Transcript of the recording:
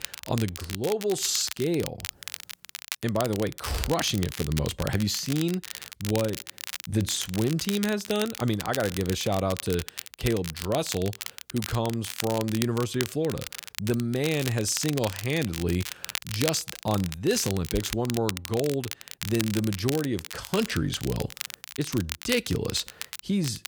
on the global scale? And by the way, crushing it for the most part. Have you seen what? The swim team has done. I mean, I got to give a shout out to Caleb Dressel, who comes from the University of Florida. The man has single handedly, just on this Olympics, won more gold than the majority of countries will. It's ridiculous. He's